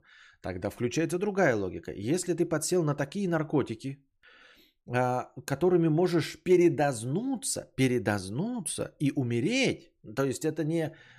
Тогда включается другая логика. Если ты подсел на такие наркотики, которыми можешь передознуться, передознуться и умереть. То есть, это не